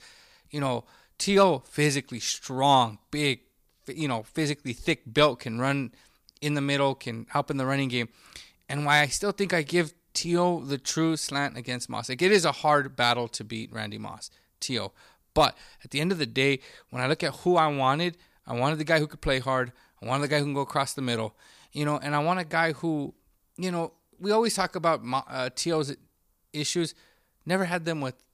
you know t.o physically strong big you know physically thick built can run in the middle can help in the running game and why i still think i give t.o the true slant against moss Like, it is a hard battle to beat randy moss t.o but at the end of the day when i look at who i wanted i wanted the guy who could play hard i wanted the guy who can go across the middle you know and i want a guy who you know we always talk about uh, Tio's issues never had them with